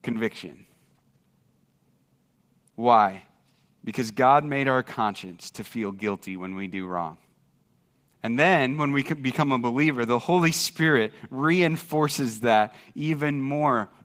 conviction. Why? Because God made our conscience to feel guilty when we do wrong. And then when we become a believer, the Holy Spirit reinforces that even more.